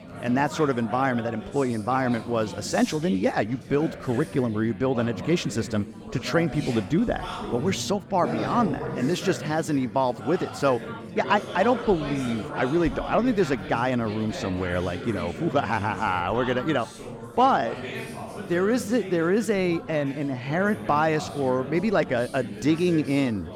and that sort of environment, that employee environment was essential, then yeah, you build curriculum where you build an education system to train people to do that. But we're so far beyond that. And this just hasn't evolved with it. So yeah, I, I don't believe I really don't, I don't think there's a guy in a room somewhere like, you know, we're going to, you know, but there is, a, there is a an inherent bias or maybe like a, a digging in